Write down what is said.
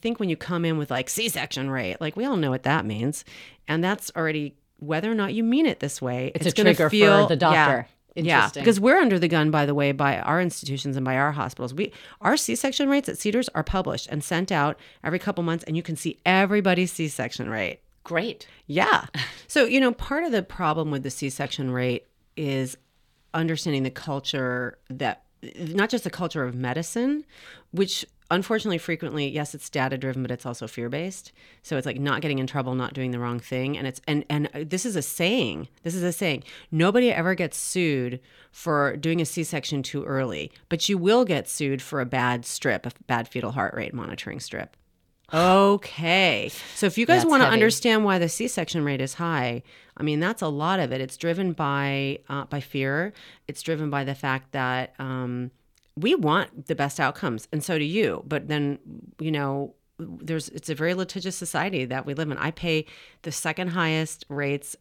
think when you come in with like c-section rate like we all know what that means and that's already whether or not you mean it this way it's, it's a going trigger to feel, for the doctor yeah. interesting yeah. because we're under the gun by the way by our institutions and by our hospitals we our C-section rates at Cedars are published and sent out every couple months and you can see everybody's C-section rate great yeah so you know part of the problem with the C-section rate is understanding the culture that not just the culture of medicine which Unfortunately, frequently, yes, it's data driven, but it's also fear based. So it's like not getting in trouble, not doing the wrong thing, and it's and, and this is a saying. This is a saying. Nobody ever gets sued for doing a C-section too early, but you will get sued for a bad strip, a bad fetal heart rate monitoring strip. Okay, so if you guys want to understand why the C-section rate is high, I mean that's a lot of it. It's driven by uh, by fear. It's driven by the fact that. Um, we want the best outcomes and so do you but then you know it's a very litigious society that we live in i pay the second highest rates